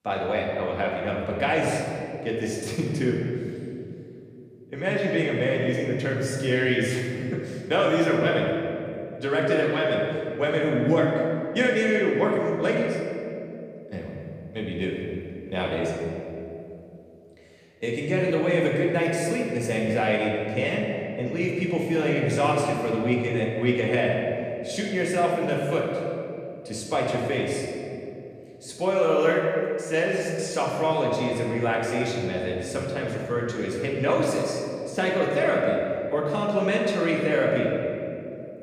by the way, I will have you know. But guys get this thing too. Imagine being a man using the term "scaries." no, these are women, directed at women, women who work. You don't need to be working, ladies. Anyway, maybe you do. Nowadays, it can get in the way of a good night's sleep. This anxiety can and leave people feeling exhausted for the week in the week ahead. Shooting yourself in the foot to spite your face. Spoiler alert. Says sophrology is a relaxation method, sometimes referred to as hypnosis, psychotherapy, or complementary therapy,